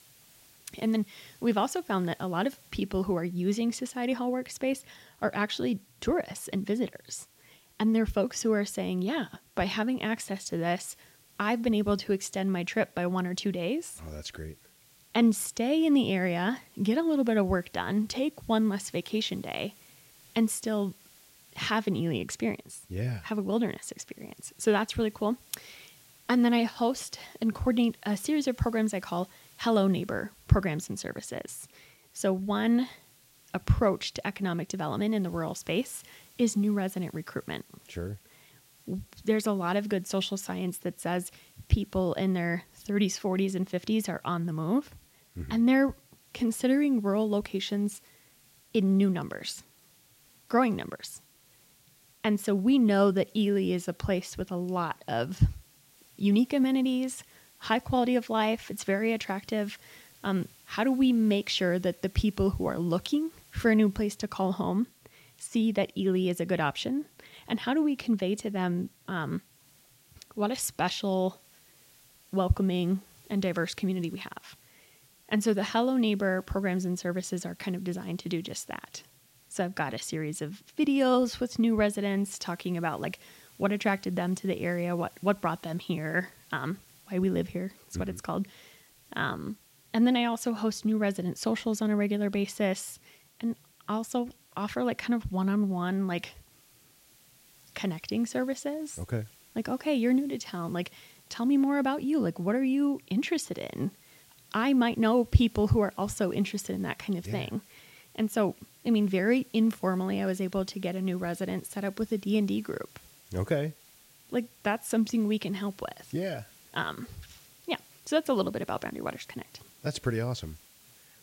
And then we've also found that a lot of people who are using Society Hall workspace are actually tourists and visitors. And they're folks who are saying, Yeah, by having access to this, I've been able to extend my trip by one or two days. Oh, that's great. And stay in the area, get a little bit of work done, take one less vacation day, and still have an Ely experience. Yeah. Have a wilderness experience. So that's really cool. And then I host and coordinate a series of programs I call Hello Neighbor Programs and Services. So, one approach to economic development in the rural space is new resident recruitment. Sure. There's a lot of good social science that says people in their 30s, 40s, and 50s are on the move mm-hmm. and they're considering rural locations in new numbers, growing numbers. And so we know that Ely is a place with a lot of unique amenities, high quality of life. It's very attractive. Um, how do we make sure that the people who are looking for a new place to call home? See that Ely is a good option, and how do we convey to them um, what a special, welcoming and diverse community we have? And so the Hello Neighbor programs and services are kind of designed to do just that. So I've got a series of videos with new residents talking about like what attracted them to the area, what what brought them here, um, why we live here. That's what mm-hmm. it's called. Um, and then I also host new resident socials on a regular basis, and also offer like kind of one-on-one like connecting services. Okay. Like okay, you're new to town. Like tell me more about you. Like what are you interested in? I might know people who are also interested in that kind of yeah. thing. And so, I mean, very informally, I was able to get a new resident set up with a D&D group. Okay. Like that's something we can help with. Yeah. Um yeah. So that's a little bit about Boundary Waters Connect. That's pretty awesome.